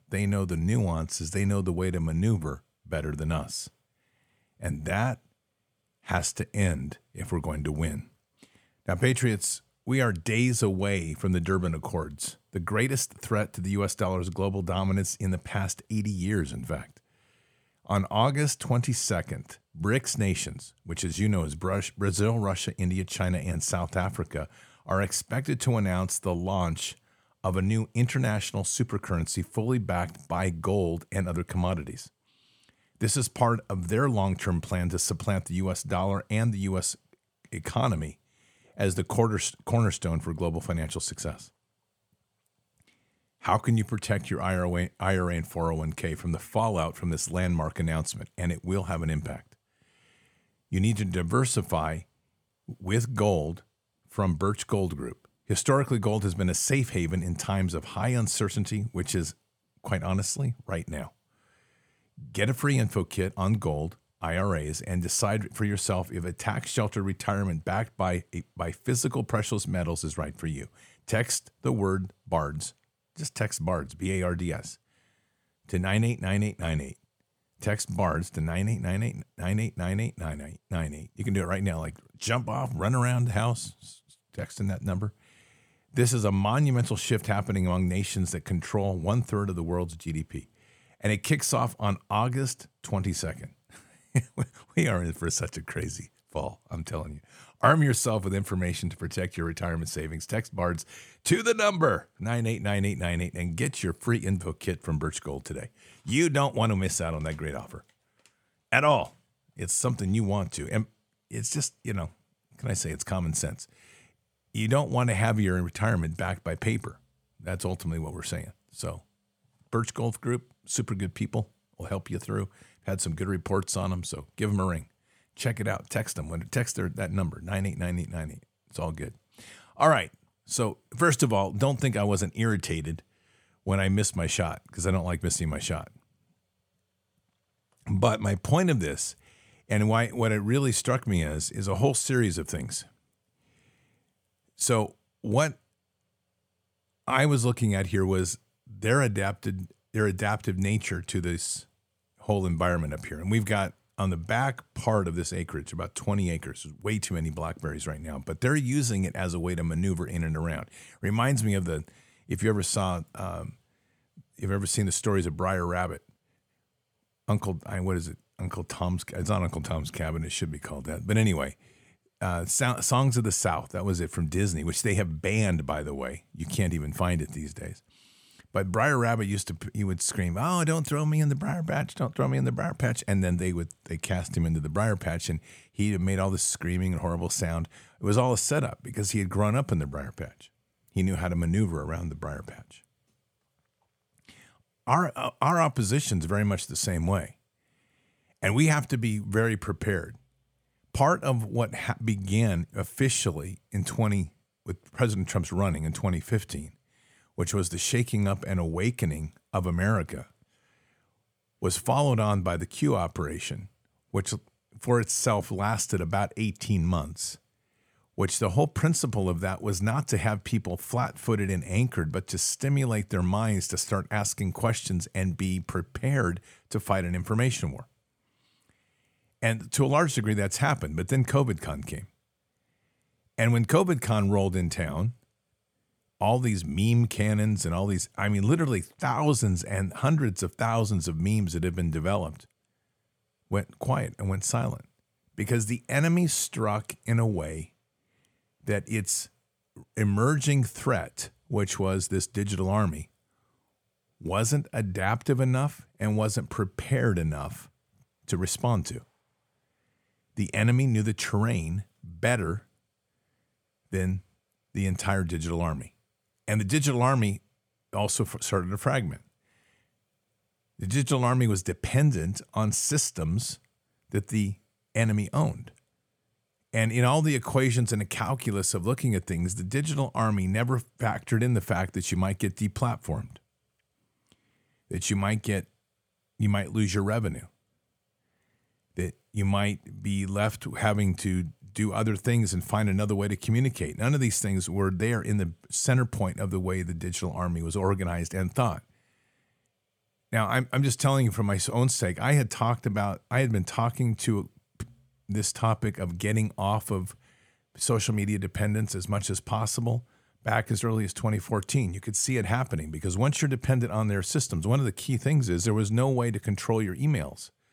They know the nuances, they know the way to maneuver better than us. And that has to end if we're going to win. Now, patriots, we are days away from the Durban Accords, the greatest threat to the US dollar's global dominance in the past 80 years, in fact. On August 22nd, BRICS nations, which as you know is Brazil, Russia, India, China, and South Africa, are expected to announce the launch of a new international supercurrency fully backed by gold and other commodities this is part of their long-term plan to supplant the us dollar and the us economy as the quarter cornerstone for global financial success how can you protect your ira and 401k from the fallout from this landmark announcement and it will have an impact you need to diversify with gold from birch gold group Historically, gold has been a safe haven in times of high uncertainty, which is quite honestly right now. Get a free info kit on gold IRAs and decide for yourself if a tax shelter retirement backed by, a, by physical precious metals is right for you. Text the word BARDS, just text BARDS, B A R D S, to 989898. Text BARDS to 9898989898. You can do it right now, like jump off, run around the house, texting that number. This is a monumental shift happening among nations that control one third of the world's GDP. And it kicks off on August 22nd. we are in for such a crazy fall, I'm telling you. Arm yourself with information to protect your retirement savings. Text Bards to the number 989898 and get your free info kit from Birch Gold today. You don't want to miss out on that great offer at all. It's something you want to. And it's just, you know, can I say it's common sense. You don't want to have your retirement backed by paper. That's ultimately what we're saying. So, Birch Golf Group, super good people, will help you through. Had some good reports on them, so give them a ring, check it out. Text them when text their that number nine eight nine eight nine eight. It's all good. All right. So first of all, don't think I wasn't irritated when I missed my shot because I don't like missing my shot. But my point of this, and why what it really struck me as, is a whole series of things. So, what I was looking at here was their adapted, their adaptive nature to this whole environment up here. And we've got on the back part of this acreage about 20 acres, way too many blackberries right now, but they're using it as a way to maneuver in and around. Reminds me of the, if you ever saw, um, if you've ever seen the stories of Briar Rabbit, Uncle, I what is it? Uncle Tom's, it's not Uncle Tom's cabin, it should be called that. But anyway. Uh, sound, Songs of the South. That was it from Disney, which they have banned. By the way, you can't even find it these days. But Briar Rabbit used to—he would scream, "Oh, don't throw me in the briar patch! Don't throw me in the briar patch!" And then they would—they cast him into the briar patch, and he made all this screaming and horrible sound. It was all a setup because he had grown up in the briar patch; he knew how to maneuver around the briar patch. Our our opposition is very much the same way, and we have to be very prepared. Part of what ha- began officially in 20, with President Trump's running in 2015, which was the shaking up and awakening of America, was followed on by the Q operation, which, for itself, lasted about 18 months. Which the whole principle of that was not to have people flat-footed and anchored, but to stimulate their minds to start asking questions and be prepared to fight an information war. And to a large degree, that's happened. But then COVID Con came. And when COVID Con rolled in town, all these meme cannons and all these, I mean, literally thousands and hundreds of thousands of memes that had been developed went quiet and went silent because the enemy struck in a way that its emerging threat, which was this digital army, wasn't adaptive enough and wasn't prepared enough to respond to the enemy knew the terrain better than the entire digital army and the digital army also started to fragment the digital army was dependent on systems that the enemy owned and in all the equations and the calculus of looking at things the digital army never factored in the fact that you might get deplatformed that you might get you might lose your revenue that you might be left having to do other things and find another way to communicate. None of these things were there in the center point of the way the digital army was organized and thought. Now, I'm, I'm just telling you for my own sake, I had talked about, I had been talking to this topic of getting off of social media dependence as much as possible back as early as 2014. You could see it happening because once you're dependent on their systems, one of the key things is there was no way to control your emails.